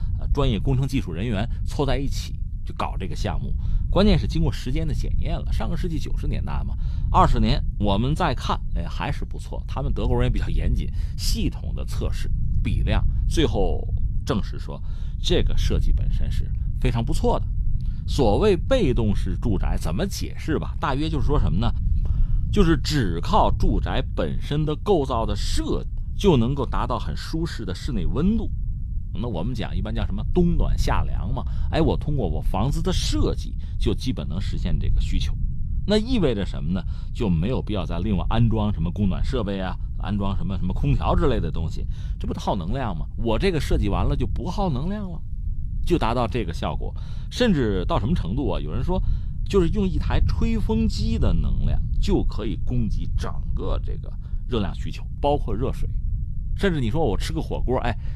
呃，专业工程技术人员凑在一起就搞这个项目。关键是经过时间的检验了，上个世纪九十年代嘛，二十年，我们再看，哎，还是不错。他们德国人也比较严谨，系统的测试比量，最后证实说这个设计本身是非常不错的。所谓被动式住宅怎么解释吧？大约就是说什么呢？就是只靠住宅本身的构造的设计，就能够达到很舒适的室内温度。那我们讲一般叫什么冬暖夏凉嘛？哎，我通过我房子的设计，就基本能实现这个需求。那意味着什么呢？就没有必要再另外安装什么供暖设备啊，安装什么什么空调之类的东西，这不耗能量吗？我这个设计完了就不耗能量了，就达到这个效果。甚至到什么程度啊？有人说，就是用一台吹风机的能量。就可以供给整个这个热量需求，包括热水，甚至你说我吃个火锅，哎